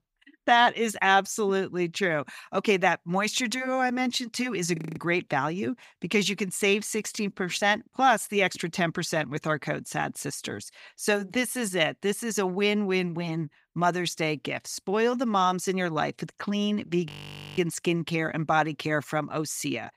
That is absolutely true. Okay, that moisture duo I mentioned too is a great value because you can save 16% plus the extra 10% with our code SAD Sisters. So this is it. This is a win-win-win Mother's Day gift. Spoil the moms in your life with clean vegan skincare and body care from OSEA.